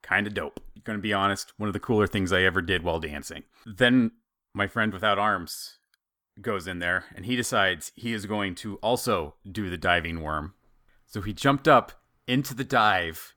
kind of dope I'm gonna be honest one of the cooler things i ever did while dancing then my friend without arms goes in there and he decides he is going to also do the diving worm so he jumped up into the dive